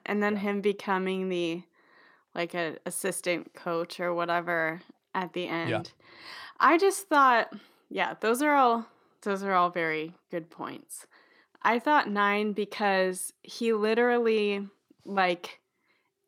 and then yeah. him becoming the like an assistant coach or whatever at the end. Yeah. I just thought, yeah, those are all those are all very good points. I thought 9 because he literally like